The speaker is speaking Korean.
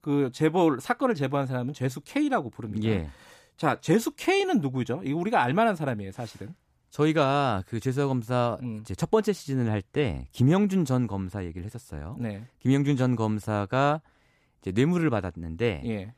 그 제보 사건을 제보한 사람은 죄수 K라고 부릅니다. 예. 자, 재수 K는 누구죠? 이거 우리가 알 만한 사람이에요, 사실은. 저희가 그재수 검사 음. 이제 첫 번째 시즌을 할때 김영준 전 검사 얘기를 했었어요. 네. 김영준 전 검사가 이제 뇌물을 받았는데, 예.